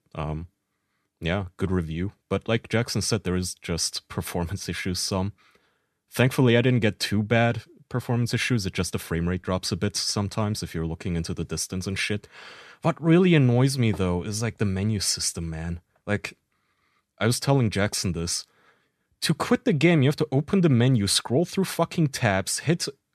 um, yeah good review but like jackson said there is just performance issues some. thankfully i didn't get too bad performance issues it just the frame rate drops a bit sometimes if you're looking into the distance and shit what really annoys me though is like the menu system man like i was telling jackson this to quit the game you have to open the menu scroll through fucking tabs hit